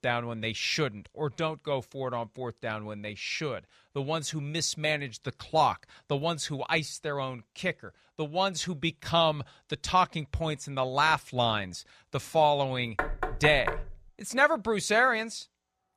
down when they shouldn't, or don't go forward on fourth down when they should, the ones who mismanage the clock, the ones who ice their own kicker, the ones who become the talking points and the laugh lines the following day. It's never Bruce Arians.